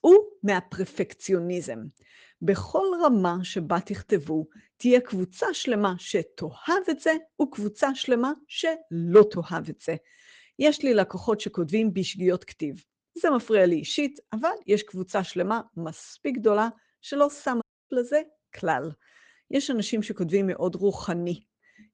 מהפרפקציוניזם. בכל רמה שבה תכתבו, תהיה קבוצה שלמה שתאהב את זה, וקבוצה שלמה שלא תאהב את זה. יש לי לקוחות שכותבים בשגיאות כתיב. זה מפריע לי אישית, אבל יש קבוצה שלמה מספיק גדולה שלא שמה לזה כלל. יש אנשים שכותבים מאוד רוחני.